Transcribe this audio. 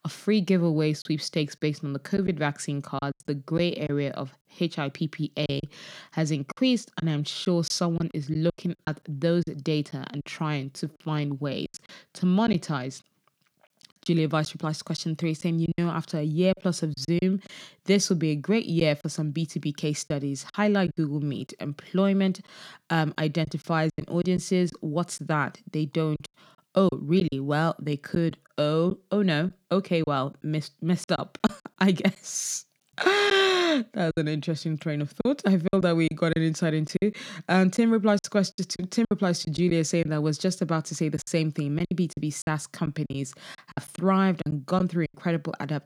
a free giveaway sweepstakes based on the COVID vaccine cards. The gray area of HIPPA has increased, and I'm sure someone is looking at those data and trying to find ways to monetize. Julia Vice replies to question three, saying, "You know, after a year plus of Zoom, this will be a great year for some B2B case studies. Highlight Google Meet employment um, identifiers and audiences. What's that? They don't. Oh, really? Well, they could. Oh, oh no. Okay, well, missed, messed up. I guess." that was an interesting train of thought. I feel that we got an insight into. And um, Tim replies to question. Tim replies to Julia, saying that I was just about to say the same thing. Many B two B SaaS companies have thrived and gone through incredible